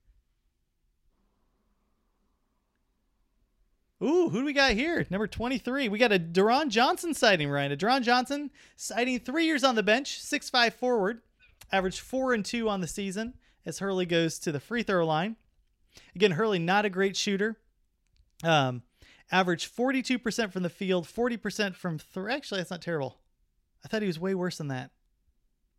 Ooh, who do we got here? Number twenty-three. We got a Deron Johnson sighting, Ryan. A Deron Johnson sighting. Three years on the bench. 6'5 forward. Average four and two on the season. As Hurley goes to the free throw line. Again, Hurley not a great shooter. Um, average forty-two percent from the field. Forty percent from th- Actually, that's not terrible. I thought he was way worse than that.